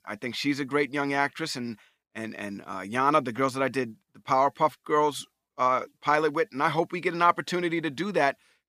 i think she's a great young actress and, and and uh yana the girls that i did the powerpuff girls uh pilot with and i hope we get an opportunity to do that